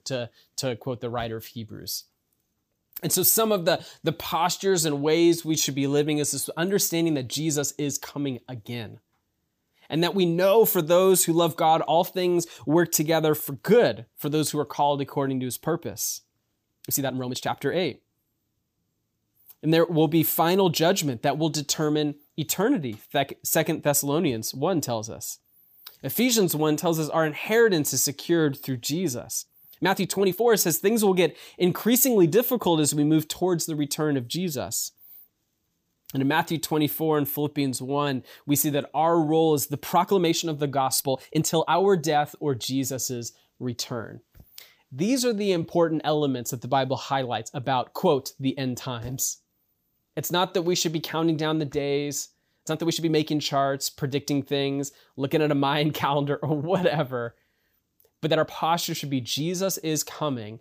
to, to quote the writer of Hebrews. And so, some of the, the postures and ways we should be living is this understanding that Jesus is coming again. And that we know for those who love God, all things work together for good for those who are called according to his purpose. We see that in Romans chapter 8. And there will be final judgment that will determine eternity, 2 Thessalonians 1 tells us. Ephesians 1 tells us our inheritance is secured through Jesus. Matthew 24 says things will get increasingly difficult as we move towards the return of Jesus. And in Matthew 24 and Philippians 1, we see that our role is the proclamation of the gospel until our death or Jesus' return. These are the important elements that the Bible highlights about, quote, the end times. It's not that we should be counting down the days. It's not that we should be making charts, predicting things, looking at a mind calendar or whatever. But that our posture should be Jesus is coming,